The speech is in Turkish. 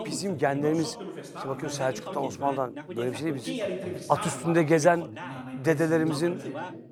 bizim genlerimiz, işte bakıyoruz Selçuklu'dan, Osmanlı'dan böyle bir şey değil. Biz at üstünde gezen dedelerimizin,